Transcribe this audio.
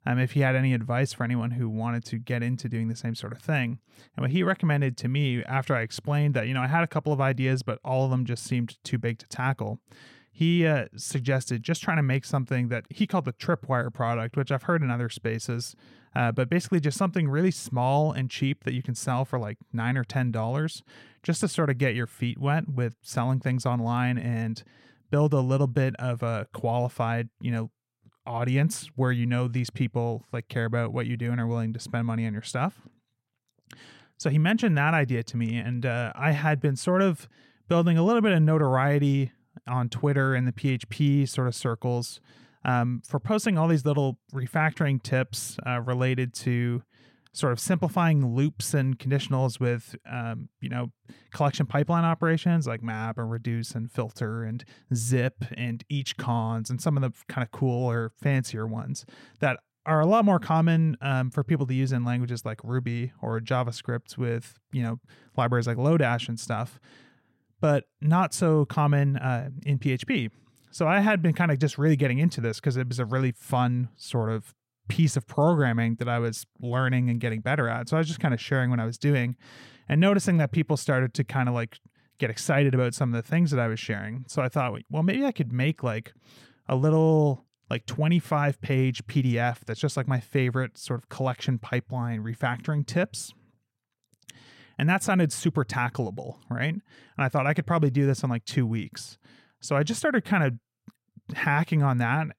um, if he had any advice for anyone who wanted to get into doing the same sort of thing. And what he recommended to me after I explained that, you know, I had a couple of ideas, but all of them just seemed too big to tackle he uh, suggested just trying to make something that he called the tripwire product which i've heard in other spaces uh, but basically just something really small and cheap that you can sell for like nine or ten dollars just to sort of get your feet wet with selling things online and build a little bit of a qualified you know audience where you know these people like care about what you do and are willing to spend money on your stuff so he mentioned that idea to me and uh, i had been sort of building a little bit of notoriety on Twitter and the PHP sort of circles, um, for posting all these little refactoring tips uh, related to sort of simplifying loops and conditionals with um, you know collection pipeline operations like map and reduce and filter and zip and each cons and some of the kind of cool or fancier ones that are a lot more common um, for people to use in languages like Ruby or JavaScript with you know libraries like Lodash and stuff but not so common uh, in PHP. So I had been kind of just really getting into this because it was a really fun sort of piece of programming that I was learning and getting better at. So I was just kind of sharing what I was doing and noticing that people started to kind of like get excited about some of the things that I was sharing. So I thought, well maybe I could make like a little like 25-page PDF that's just like my favorite sort of collection pipeline refactoring tips. And that sounded super tackleable, right? And I thought I could probably do this in like two weeks. So I just started kind of hacking on that.